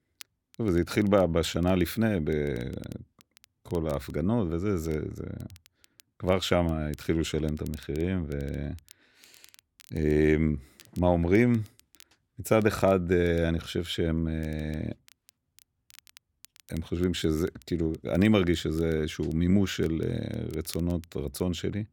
זה התחיל בשנה לפני, בכל ההפגנות וזה, זה כבר שם התחילו לשלם את המחירים. ומה אומרים? מצד אחד, אני חושב שהם... הם חושבים שזה, כאילו, אני מרגיש שזה איזשהו מימוש של רצונות רצון שלי,